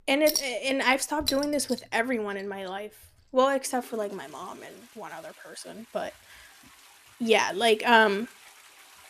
and it and I've stopped doing this with everyone in my life well, except for like my mom and one other person, but yeah, like, um.